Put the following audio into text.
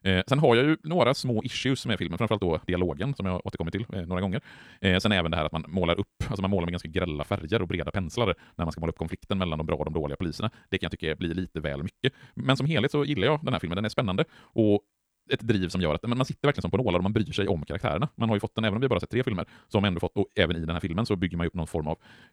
sen har jag ju några små issues med filmen, framförallt då dialogen som jag återkommit till eh, några gånger. Eh, sen även det här att man målar upp Alltså man målar med ganska grälla färger och breda penslar när man ska måla upp konflikten mellan de bra och de dåliga poliserna. Det kan jag tycka blir lite väl mycket. Men som helhet så gillar jag den här filmen. Den är spännande. Och ett driv som gör att man sitter verkligen som på nålar och man bryr sig om karaktärerna. Man har ju fått den, även om vi bara har sett tre filmer, så har man ändå fått, och även i den här filmen så bygger man ju upp någon form av